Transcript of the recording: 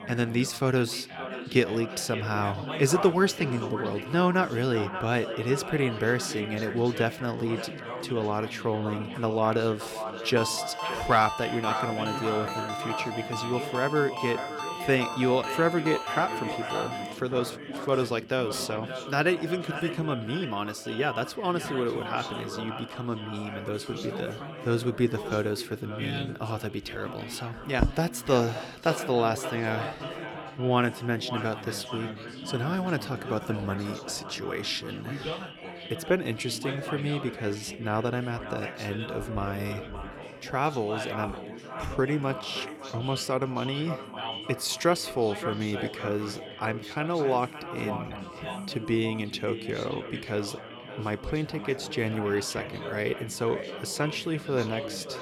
And then these photos get leaked somehow. Is it the worst thing in the world? No, not really. But it is pretty embarrassing and it will definitely lead to a lot of trolling and a lot of just crap that you're not going to want to deal with in the future because you will forever get. Think you'll forever get crap from people for those f- photos like those. So that even could become a meme. Honestly, yeah, that's what, honestly what it would happen is you become a meme, and those would be the those would be the photos for the meme. Oh, that'd be terrible. So yeah, that's the that's the last thing I wanted to mention about this week. So now I want to talk about the money situation. It's been interesting for me because now that I'm at the end of my travels and I'm pretty much almost out of money. It's stressful for me because I'm kind of locked in to being in Tokyo because my plane ticket's January 2nd, right? And so essentially for the next